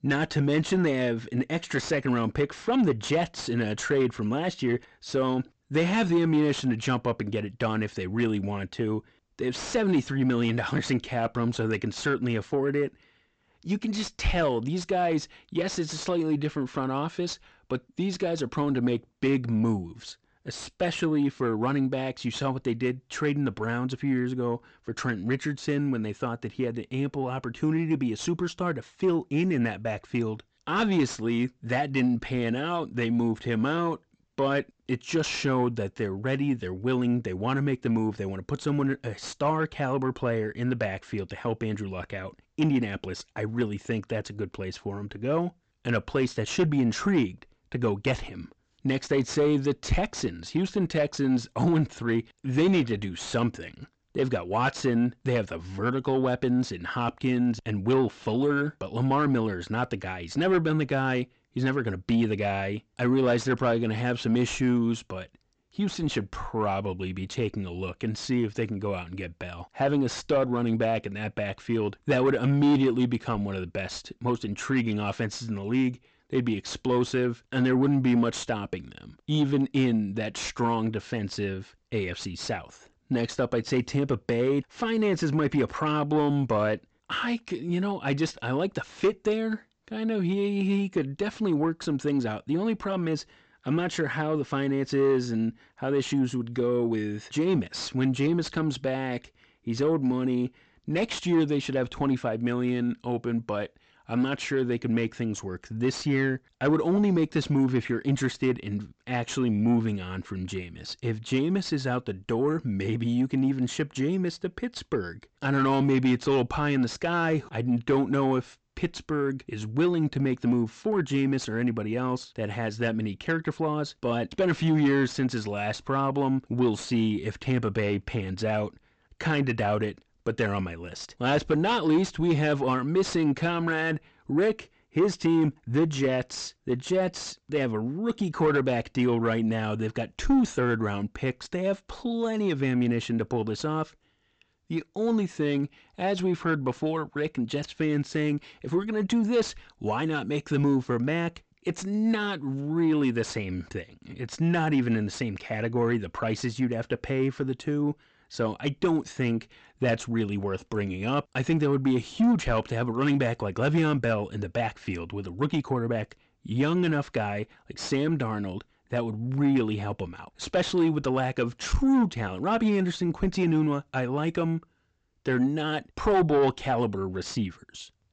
Not to mention, they have an extra second round pick from the Jets in a trade from last year, so they have the ammunition to jump up and get it done if they really want to. They have $73 million in cap room, so they can certainly afford it. You can just tell these guys yes, it's a slightly different front office, but these guys are prone to make big moves. Especially for running backs. You saw what they did trading the Browns a few years ago for Trent Richardson when they thought that he had the ample opportunity to be a superstar to fill in in that backfield. Obviously, that didn't pan out. They moved him out, but it just showed that they're ready, they're willing, they want to make the move, they want to put someone, a star caliber player, in the backfield to help Andrew Luck out. Indianapolis, I really think that's a good place for him to go and a place that should be intrigued to go get him. Next, I'd say the Texans. Houston Texans, 0 3. They need to do something. They've got Watson. They have the vertical weapons in Hopkins and Will Fuller. But Lamar Miller is not the guy. He's never been the guy. He's never going to be the guy. I realize they're probably going to have some issues, but Houston should probably be taking a look and see if they can go out and get Bell. Having a stud running back in that backfield, that would immediately become one of the best, most intriguing offenses in the league. It'd be explosive and there wouldn't be much stopping them, even in that strong defensive AFC South. Next up, I'd say Tampa Bay. Finances might be a problem, but I could you know, I just I like the fit there. Kind of he he could definitely work some things out. The only problem is I'm not sure how the finances and how the issues would go with Jameis. When Jameis comes back, he's owed money. Next year they should have 25 million open, but I'm not sure they can make things work this year. I would only make this move if you're interested in actually moving on from Jameis. If Jameis is out the door, maybe you can even ship Jameis to Pittsburgh. I don't know, maybe it's a little pie in the sky. I don't know if Pittsburgh is willing to make the move for Jameis or anybody else that has that many character flaws, but it's been a few years since his last problem. We'll see if Tampa Bay pans out. Kinda doubt it. But they're on my list. Last but not least, we have our missing comrade, Rick, his team, the Jets. The Jets, they have a rookie quarterback deal right now. They've got two third-round picks. They have plenty of ammunition to pull this off. The only thing, as we've heard before, Rick and Jets fans saying, if we're gonna do this, why not make the move for Mac? It's not really the same thing. It's not even in the same category, the prices you'd have to pay for the two. So, I don't think that's really worth bringing up. I think that would be a huge help to have a running back like Le'Veon Bell in the backfield with a rookie quarterback, young enough guy like Sam Darnold, that would really help him out, especially with the lack of true talent. Robbie Anderson, Quincy Anunnua, I like them. They're not Pro Bowl caliber receivers.